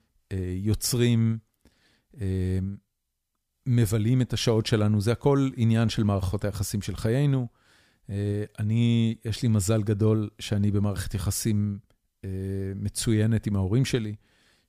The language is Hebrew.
uh, יוצרים, מבלים את השעות שלנו, זה הכל עניין של מערכות היחסים של חיינו. אני, יש לי מזל גדול שאני במערכת יחסים מצוינת עם ההורים שלי,